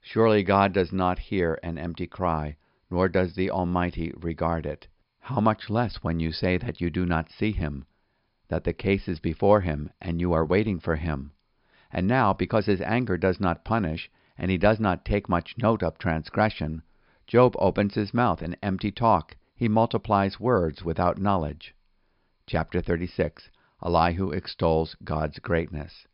Surely God does not hear an empty cry, nor does the Almighty regard it. How much less when you say that you do not see him, that the case is before him, and you are waiting for him? And now, because his anger does not punish, and he does not take much note of transgression, Job opens his mouth in empty talk, he multiplies words without knowledge. Chapter 36 a lie who extols God's greatness.